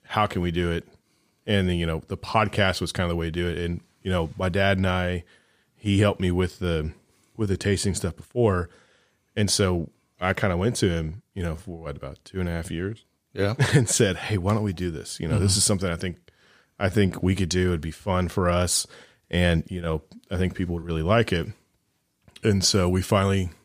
How can we do it? And you know the podcast was kind of the way to do it, and you know my dad and I he helped me with the with the tasting stuff before, and so I kind of went to him you know for what about two and a half years, yeah, and said, "Hey, why don't we do this? You know mm-hmm. this is something I think I think we could do. it'd be fun for us, and you know I think people would really like it and so we finally